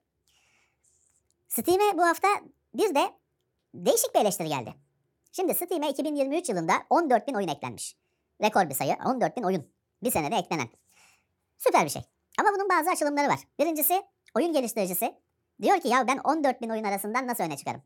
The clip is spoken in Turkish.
Steam'e bu hafta bir de değişik bir eleştiri geldi. Şimdi Steam'e 2023 yılında 14.000 oyun eklenmiş. Rekor bir sayı. 14.000 oyun bir senede eklenen. Süper bir şey. Ama bunun bazı açılımları var. Birincisi oyun geliştiricisi diyor ki ya ben 14.000 oyun arasından nasıl öne çıkarım?